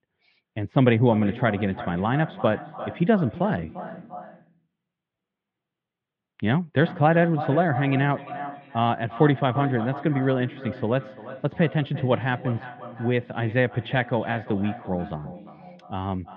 and somebody who I'm gonna try to get into my lineups, but if he doesn't play. You know, there's Clyde Edwards Hilaire hanging out uh, at 4,500. That's going to be really interesting. So let's, let's pay attention to what happens with Isaiah Pacheco as the week rolls on. Um,